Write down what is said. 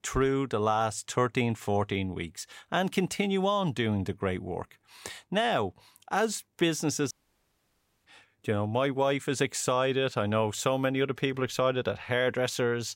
through the last 13, 14 weeks and continue on doing the great work. Now, as businesses you know my wife is excited i know so many other people are excited that hairdressers